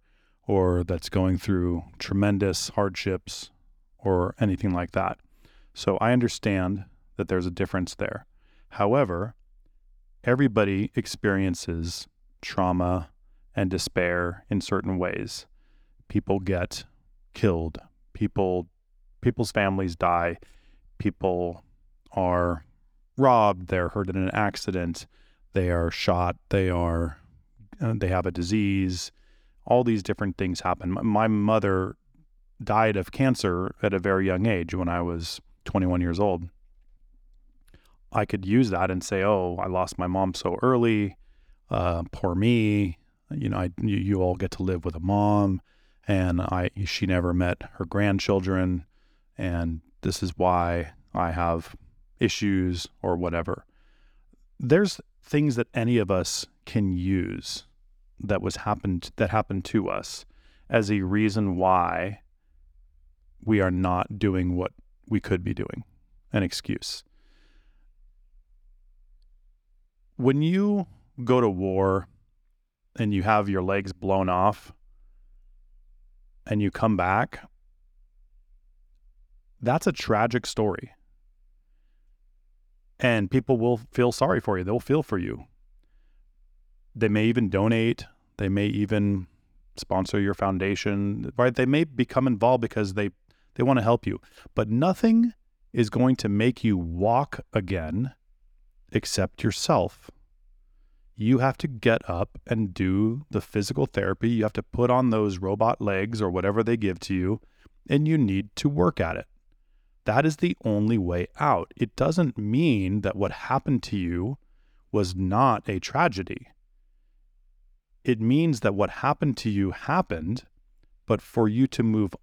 or that's going through tremendous hardships or anything like that. So I understand that there's a difference there however everybody experiences trauma and despair in certain ways people get killed people people's families die people are robbed they're hurt in an accident they are shot they are uh, they have a disease all these different things happen my, my mother died of cancer at a very young age when i was 21 years old I could use that and say, "Oh, I lost my mom so early, uh, poor me." You know, I you, you all get to live with a mom, and I she never met her grandchildren, and this is why I have issues or whatever. There's things that any of us can use that was happened that happened to us as a reason why we are not doing what we could be doing, an excuse. when you go to war and you have your legs blown off and you come back that's a tragic story and people will feel sorry for you they'll feel for you they may even donate they may even sponsor your foundation right they may become involved because they, they want to help you but nothing is going to make you walk again Except yourself. You have to get up and do the physical therapy. You have to put on those robot legs or whatever they give to you, and you need to work at it. That is the only way out. It doesn't mean that what happened to you was not a tragedy. It means that what happened to you happened, but for you to move